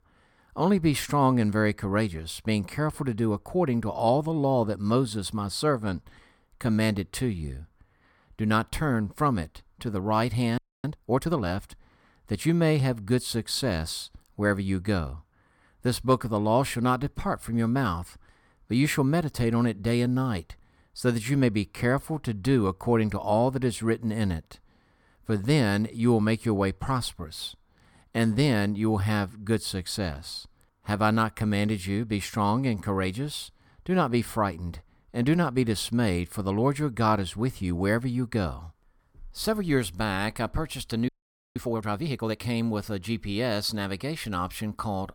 Only be strong and very courageous, being careful to do according to all the law that Moses, my servant, commanded to you. Do not turn from it to the right hand or to the left, that you may have good success wherever you go. This book of the Law shall not depart from your mouth, but you shall meditate on it day and night, so that you may be careful to do according to all that is written in it; for then you will make your way prosperous, and then you will have good success. Have I not commanded you, Be strong and courageous? Do not be frightened, and do not be dismayed, for the Lord your God is with you wherever you go. Several years back, I purchased a new four wheel drive vehicle that came with a GPS navigation option called